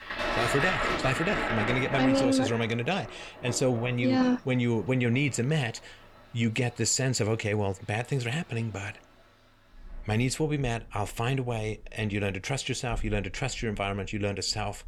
Life or death, it's life or death am I going to get my I mean, resources or am I going to die and so when you yeah. when you when your needs are met, you get this sense of okay, well, bad things are happening, but my needs will be met. I'll find a way, and you learn to trust yourself, you learn to trust your environment, you learn to self